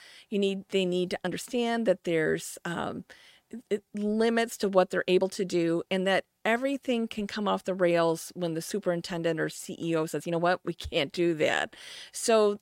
You need they need to understand that there's um, limits to what they're able to do, and that everything can come off the rails when the superintendent or CEO says, "You know what, we can't do that." So